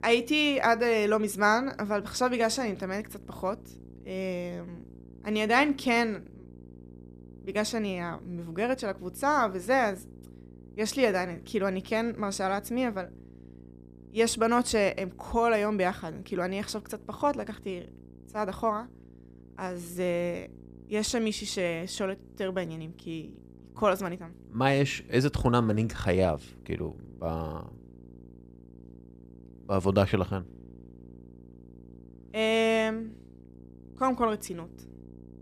הייתי עד uh, לא מזמן, אבל עכשיו בגלל שאני מתאמנת קצת פחות, uh, אני עדיין כן, בגלל שאני המבוגרת של הקבוצה וזה, אז יש לי עדיין, כאילו, אני כן מרשה לעצמי, אבל... יש בנות שהן כל היום ביחד, כאילו, אני עכשיו קצת פחות, לקחתי צעד אחורה, אז אה, יש שם מישהי ששולט יותר בעניינים, כי היא כל הזמן איתם. מה יש, איזה תכונה מנהיג חייב, כאילו, ב... בעבודה שלכם? אה, קודם כל רצינות.